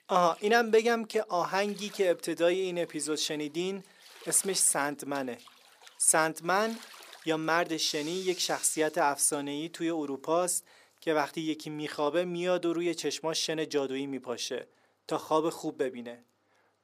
آها اینم بگم که آهنگی که ابتدای این اپیزود شنیدین اسمش سنتمنه سنتمن یا مرد شنی یک شخصیت ای توی اروپاست که وقتی یکی میخوابه میاد و روی چشما شن جادویی میپاشه تا خواب خوب ببینه.